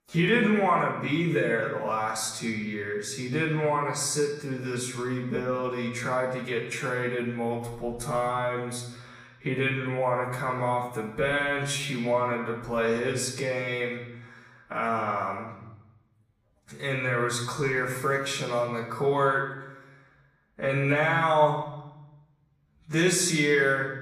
he didn't want to be there the last two years. He didn't want to sit through this rebuild. He tried to get traded multiple times. He didn't want to come off the bench. He wanted to play his game. Um, and there was clear friction on the court. And now, this year,